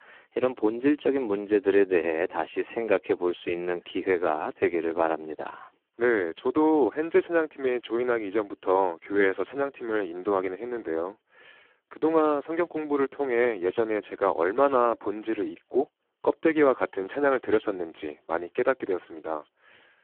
이런 본질적인 문제들에 대해 다시 생각해 볼수 있는 기회가 되기를 바랍니다. 네, 저도 현재 찬양팀에 조인하기 이전부터 교회에서 찬양팀을 인도하기는 했는데요. 그 동안 성경 공부를 통해 예전에 제가 얼마나 본질을 잊고 껍데기와 같은 찬양을 드렸었는지 많이 깨닫게 되었습니다.